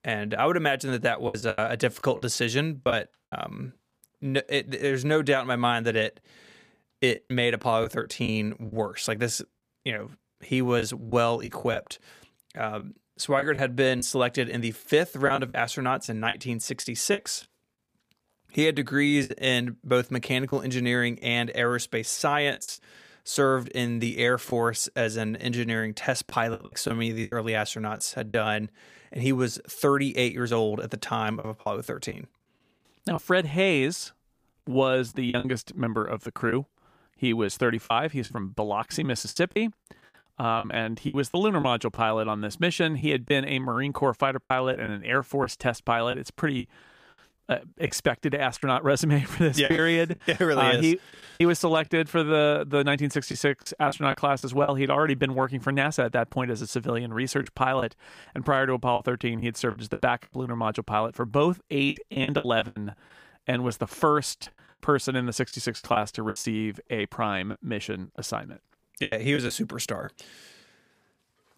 And I would imagine that that was a, a difficult decision. But um, no, it, there's no doubt in my mind that it it made Apollo 13 worse. Like this, you know, he was well equipped. Um, Swigert had been selected in the fifth round of astronauts in 1966 he had degrees in both mechanical engineering and aerospace science served in the air force as an engineering test pilot like so many of these early astronauts had done and he was 38 years old at the time of apollo 13 now fred hayes was the youngest member of the crew he was 35 he's from biloxi mississippi um, and he was the lunar module pilot on this mission he had been a marine corps fighter pilot and an air force test pilot it's pretty uh, expected astronaut resume for this yeah, period it really uh, is. He, he was selected for the, the 1966 astronaut class as well he'd already been working for nasa at that point as a civilian research pilot and prior to apollo 13 he had served as the backup lunar module pilot for both 8 and 11 and was the first person in the 66 class to receive a prime mission assignment yeah he was a superstar